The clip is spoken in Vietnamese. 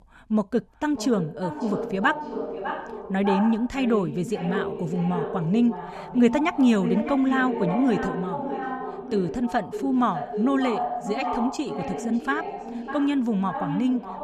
một cực tăng trưởng ở khu vực phía Bắc. Nói đến những thay đổi về diện mạo của vùng mỏ Quảng Ninh, người ta nhắc nhiều đến công lao của những người thợ mỏ. Từ thân phận phu mỏ, nô lệ dưới ách thống trị của thực dân Pháp, công nhân vùng mỏ Quảng Ninh